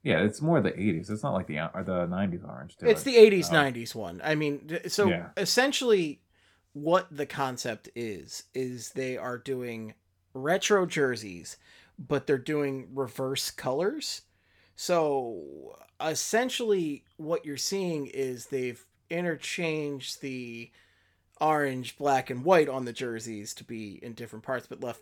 yeah, it's more the eighties. It's not like the or the nineties orange. Too. It's the eighties nineties no. one. I mean, so yeah. essentially, what the concept is is they are doing retro jerseys, but they're doing reverse colors. So essentially, what you're seeing is they've interchanged the orange, black, and white on the jerseys to be in different parts, but